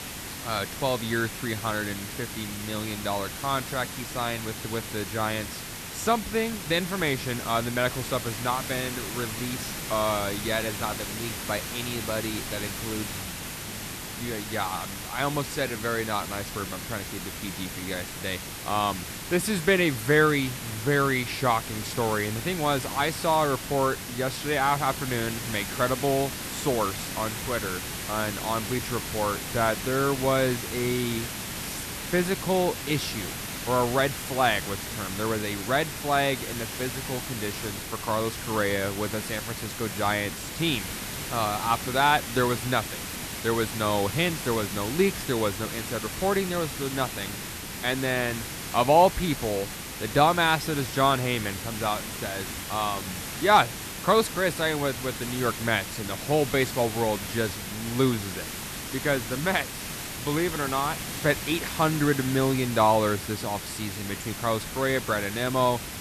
uh 12-year 350 million dollar contract he signed with with the giants something the information on uh, the medical stuff has not been released uh yet has not been leaked by anybody that includes yeah, I almost said a very not nice word, but I'm trying to keep it PG for you guys today. Um, this has been a very, very shocking story, and the thing was, I saw a report yesterday afternoon from a credible source on Twitter and on Bleacher Report that there was a physical issue or a red flag was the term. There was a red flag in the physical conditions for Carlos Correa with the San Francisco Giants team. Uh, after that, there was nothing. There was no hints. There was no leaks. There was no inside reporting. There was nothing. And then, of all people, the dumbass that is John Heyman comes out and says, um, Yeah, Carlos Correa I signing with, with the New York Mets, and the whole baseball world just loses it. Because the Mets, believe it or not, spent $800 million this offseason between Carlos Correa, Brandon Nemo,